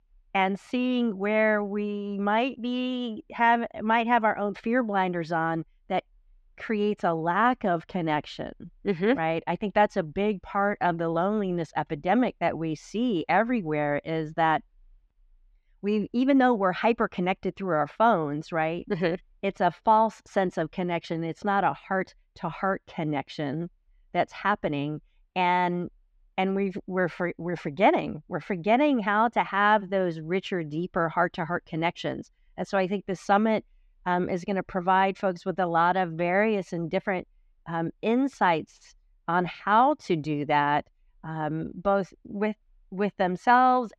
and seeing where we might be have might have our own fear blinders on creates a lack of connection mm-hmm. right I think that's a big part of the loneliness epidemic that we see everywhere is that we even though we're hyper connected through our phones right mm-hmm. it's a false sense of connection it's not a heart to heart connection that's happening and and we've we're for, we're forgetting we're forgetting how to have those richer deeper heart-to-heart connections and so I think the summit, um, is going to provide folks with a lot of various and different um, insights on how to do that um, both with with themselves